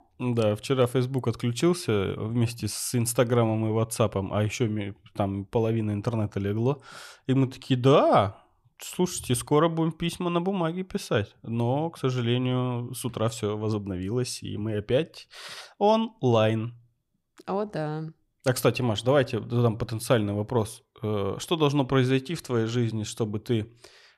Да, вчера Facebook отключился вместе с Инстаграмом и Ватсапом, а еще там половина интернета легла. И мы такие, да, слушайте, скоро будем письма на бумаге писать. Но, к сожалению, с утра все возобновилось, и мы опять онлайн. О, да. А, кстати, Маш, давайте задам потенциальный вопрос. Что должно произойти в твоей жизни, чтобы ты